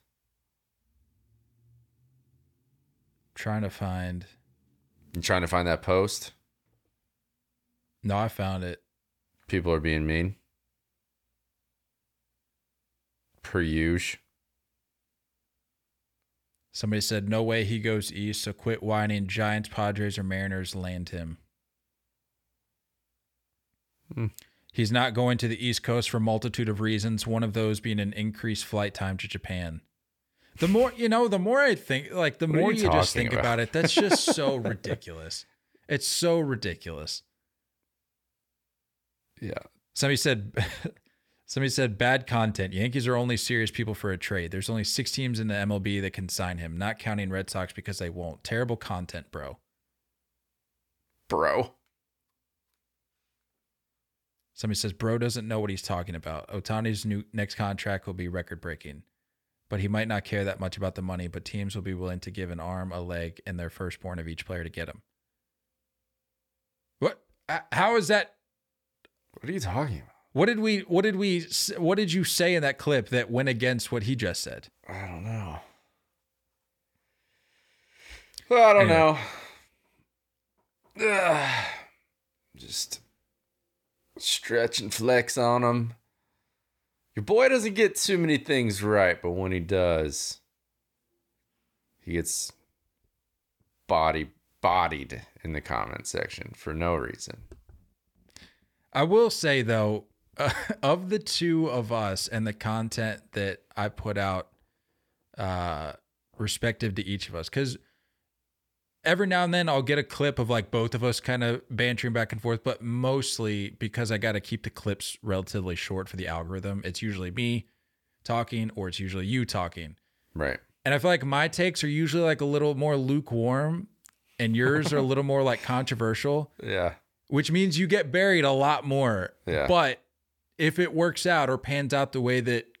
Trying to find You trying to find that post? No, I found it. People are being mean. Per Somebody said no way he goes east, so quit whining. Giants, Padres, or Mariners land him. Hmm. He's not going to the East Coast for a multitude of reasons, one of those being an increased flight time to Japan the more you know the more i think like the what more you, you just think about? about it that's just so ridiculous it's so ridiculous yeah somebody said somebody said bad content yankees are only serious people for a trade there's only six teams in the mlb that can sign him not counting red sox because they won't terrible content bro bro somebody says bro doesn't know what he's talking about otani's new next contract will be record breaking But he might not care that much about the money, but teams will be willing to give an arm, a leg, and their firstborn of each player to get him. What? How is that? What are you talking about? What did we, what did we, what did you say in that clip that went against what he just said? I don't know. I don't know. Just stretch and flex on him. Your boy doesn't get too many things right but when he does he gets body bodied in the comment section for no reason. I will say though uh, of the two of us and the content that I put out uh respective to each of us cuz every now and then i'll get a clip of like both of us kind of bantering back and forth but mostly because i got to keep the clips relatively short for the algorithm it's usually me talking or it's usually you talking right and i feel like my takes are usually like a little more lukewarm and yours are a little more like controversial yeah which means you get buried a lot more yeah. but if it works out or pans out the way that